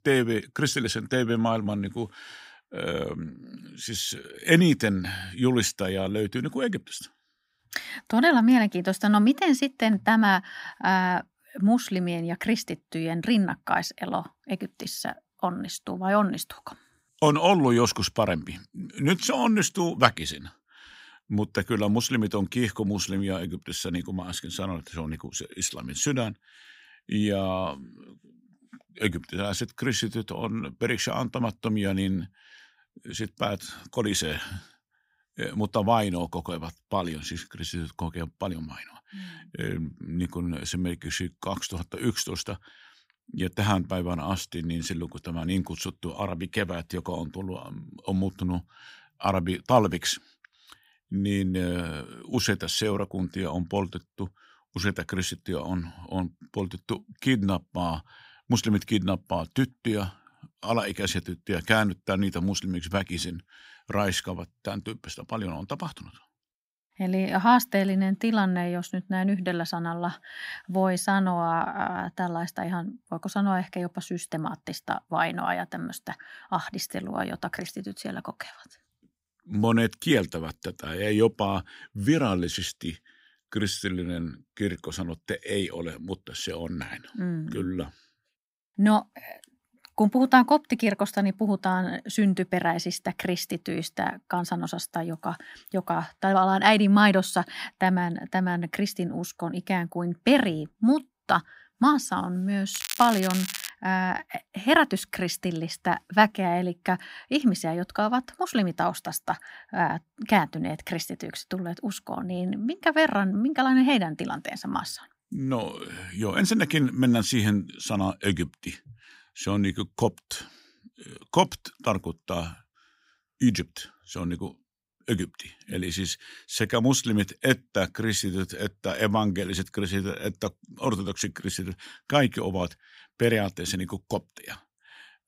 TV, kristillisen TV-maailman eniten julistajaa löytyy Egyptistä. Todella mielenkiintoista. No miten sitten tämä muslimien ja kristittyjen rinnakkaiselo Egyptissä onnistuu vai onnistuuko? On ollut joskus parempi. Nyt se onnistuu väkisin. Mutta kyllä muslimit on kihko muslimia Egyptissä, niin kuin mä äsken sanoin, että se on niin se islamin sydän. Ja egyptiläiset kristityt on periksi antamattomia, niin sitten päät kolisee. Mutta vainoa kokevat paljon, siis kristityt kokevat paljon vainoa. Mm. E, niin kuin esimerkiksi 2011 ja tähän päivään asti, niin silloin kun tämä niin kutsuttu arabikevät, joka on, tullut, on muuttunut arabitalviksi – niin useita seurakuntia on poltettu, useita kristittyjä on, on, poltettu kidnappaa. Muslimit kidnappaa tyttöjä, alaikäisiä tyttöjä, käännyttää niitä muslimiksi väkisin, raiskaavat, tämän tyyppistä. Paljon on tapahtunut. Eli haasteellinen tilanne, jos nyt näin yhdellä sanalla voi sanoa tällaista ihan, voiko sanoa ehkä jopa systemaattista vainoa ja tämmöistä ahdistelua, jota kristityt siellä kokevat monet kieltävät tätä ja jopa virallisesti kristillinen kirkko sanotte ei ole, mutta se on näin. Mm. Kyllä. No, kun puhutaan koptikirkosta, niin puhutaan syntyperäisistä kristityistä kansanosasta, joka, joka tavallaan äidin maidossa tämän, tämän kristinuskon ikään kuin perii. Mutta maassa on myös paljon äh, herätyskristillistä väkeä, eli ihmisiä, jotka ovat muslimitaustasta äh, kääntyneet kristityyksi, tulleet uskoon. Niin minkä verran, minkälainen heidän tilanteensa maassa on? No joo, ensinnäkin mennään siihen sanaan Egypti. Se on niin kuin kopt. Kopt tarkoittaa Egypt. Se on niin kuin Egypti. Eli siis sekä muslimit että kristityt, että evankeliset kristityt, että ortodoksi kristityt, kaikki ovat periaatteessa niin kopteja.